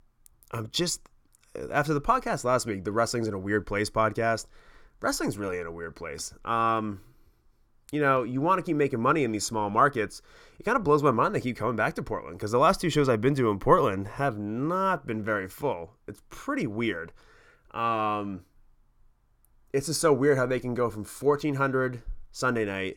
I'm just. After the podcast last week, the wrestling's in a weird place. Podcast wrestling's really in a weird place. Um, you know, you want to keep making money in these small markets. It kind of blows my mind they keep coming back to Portland because the last two shows I've been to in Portland have not been very full. It's pretty weird. Um, it's just so weird how they can go from fourteen hundred Sunday night